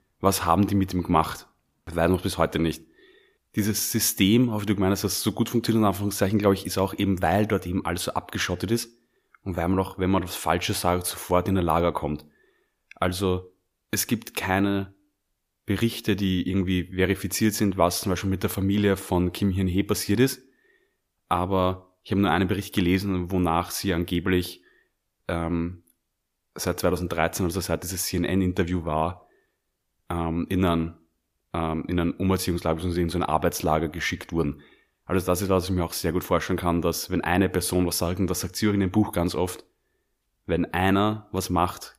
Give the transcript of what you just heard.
Was haben die mit ihm gemacht? Ich weiß noch bis heute nicht. Dieses System, auf die du meinst, dass so gut funktioniert, in Anführungszeichen, glaube ich, ist auch eben, weil dort eben alles so abgeschottet ist und weil man auch, wenn man was Falsches sagt, sofort in ein Lager kommt. Also, es gibt keine Berichte, die irgendwie verifiziert sind, was zum Beispiel mit der Familie von Kim Hyun-hee passiert ist, aber ich habe nur einen Bericht gelesen, wonach sie angeblich ähm, seit 2013, also seit dieses CNN-Interview war, ähm, in ein ähm, Umerziehungslager in so ein Arbeitslager geschickt wurden. Also das ist was ich mir auch sehr gut vorstellen kann, dass wenn eine Person was sagt, und das sagt sie auch in dem Buch ganz oft, wenn einer was macht,